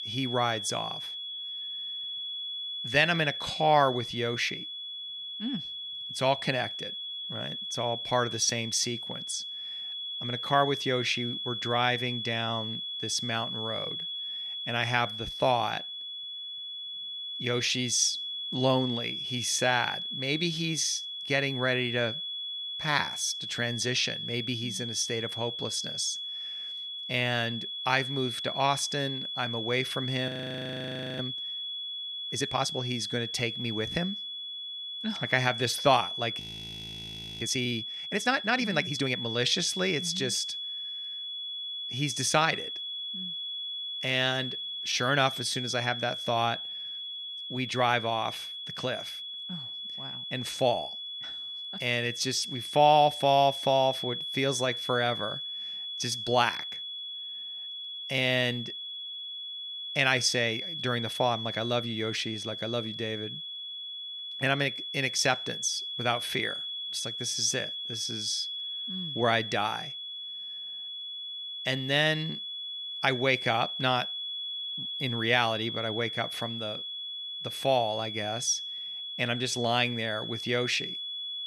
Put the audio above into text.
he rides off. Then I'm in a car with Yoshi. Mm. It's all connected, right? It's all part of the same sequence. I'm in a car with Yoshi. We're driving down this mountain road, and I have the thought: Yoshi's lonely. He's sad. Maybe he's getting ready to past to transition maybe he's in a state of hopelessness and i've moved to austin i'm away from him is it possible he's going to take me with him oh. like i have this thought like is he and it's not not even mm-hmm. like he's doing it maliciously it's mm-hmm. just he's decided mm-hmm. and sure enough as soon as i have that thought we drive off the cliff oh wow and fall and it's just we fall, fall, fall for what feels like forever, just black. And and I say during the fall, I'm like, I love you, Yoshi. He's like, I love you, David. And I'm in, in acceptance without fear. It's like this is it. This is mm. where I die. And then I wake up, not in reality, but I wake up from the the fall, I guess. And I'm just lying there with Yoshi.